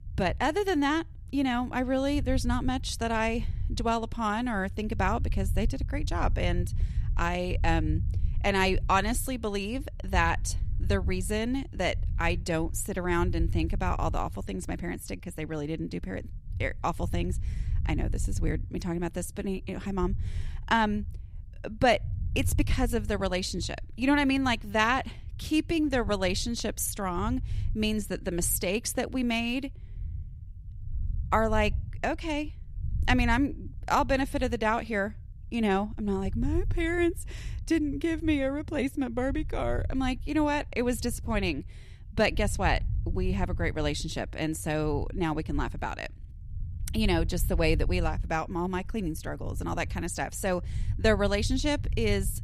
but other than that, you know, I really there's not much that I dwell upon or think about because they did a great job, and I um, and I honestly believe that the reason that I don't sit around and think about all the awful things my parents did because they really didn't do parent er, awful things. I know this is weird me talking about this, but you know, hi mom, um, but. It's because of the relationship. You know what I mean like that keeping the relationship strong means that the mistakes that we made are like okay. I mean I'm I'll benefit of the doubt here, you know. I'm not like my parents didn't give me a replacement Barbie car. I'm like, you know what? It was disappointing, but guess what? We have a great relationship and so now we can laugh about it. You know, just the way that we laugh about all my cleaning struggles and all that kind of stuff. So, the relationship is